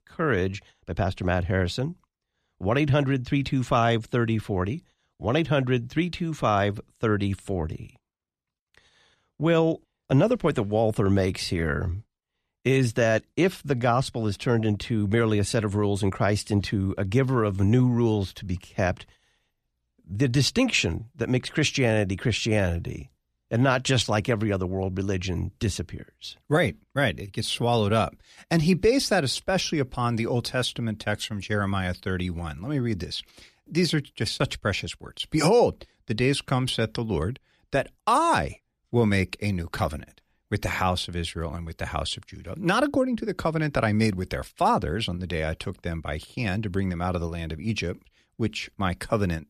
Courage, by Pastor Matt Harrison, 1 800 325 3040. 1 800 325 3040. Well, another point that Walther makes here is that if the gospel is turned into merely a set of rules in christ into a giver of new rules to be kept the distinction that makes christianity christianity and not just like every other world religion disappears right right it gets swallowed up. and he based that especially upon the old testament text from jeremiah 31 let me read this these are just such precious words behold the days come saith the lord that i will make a new covenant with the house of Israel and with the house of Judah, not according to the covenant that I made with their fathers on the day I took them by hand to bring them out of the land of Egypt, which my covenant